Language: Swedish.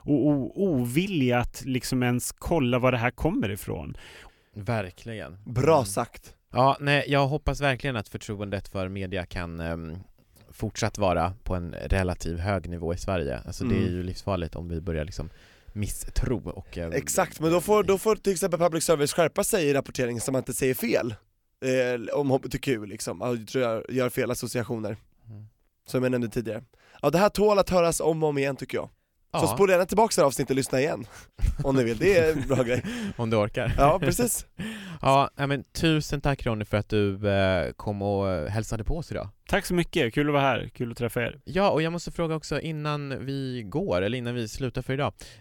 och ovilja att liksom ens kolla var det här kommer ifrån. Verkligen. Bra men, sagt. Ja, nej, jag hoppas verkligen att förtroendet för media kan eh, fortsatt vara på en relativ hög nivå i Sverige. Alltså, mm. det är ju livsfarligt om vi börjar liksom misstro och eh, Exakt, men då får, då får till exempel public service skärpa sig i rapporteringen så man inte säger fel eh, om hbtq, liksom, jag tror jag gör fel associationer. Som jag nämnde tidigare. Ja, det här tål att höras om och om igen tycker jag. Så ja. spola den tillbaks här avsnittet och lyssna igen, om du vill. Det är en bra grej Om du orkar Ja, precis Ja, men tusen tack Ronny för att du kom och hälsade på oss idag Tack så mycket, kul att vara här, kul att träffa er Ja, och jag måste fråga också, innan vi går, eller innan vi slutar för idag